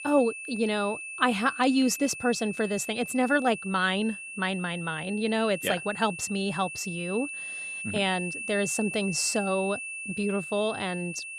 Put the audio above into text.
oh you know i, ha- I use this person for this thing it's never like mine mine mine mine you know it's yeah. like what helps me helps you mm-hmm. and there is something so beautiful and